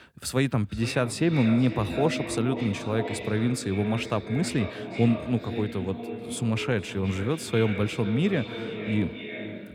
В свои там 57 он не похож абсолютно на человека из провинции. Его масштаб мыслей, он ну какой-то вот сумасшедший. Он живет в своем большом мире и